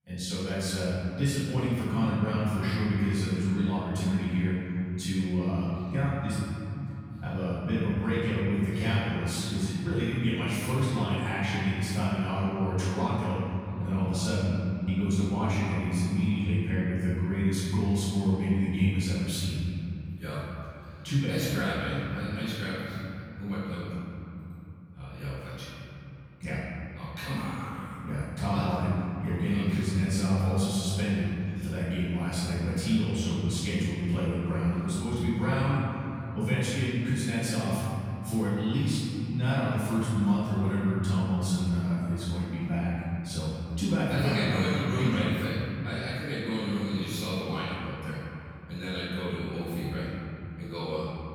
and so that's uh disappointing for Connor Brown for sure because uh, there's a real opportunity here to uh you know just have a bit of a breakout with the Capitals because it really didn't get much first line action in his time in Ottawa or Toronto and then all of a sudden he goes to Washington and he's immediately paired with the greatest goal scorer maybe the game has ever seen yeah too bad. Nice grab, eh? Like, nice grab. Is, yeah. Who am I playing with? Uh, yeah, Ovechkin. Yeah. Oh, come on. Yeah. Top what? line. You Genny oh. Kuznetsov, also suspended for that game last night, but he also was scheduled to play with Brown. It was supposed to be Brown, Ovechkin, Kuznetsov for at least, not, I don't know, the first month or whenever Tom Wilson uh, is going to be back. So, too bad for Brown. I Connor think I'd Brown. go in the room, Big right? Thing. If I, I I think I'd go in the room when you saw the lineup up there, and then I'd go to OV, right? And go, uh,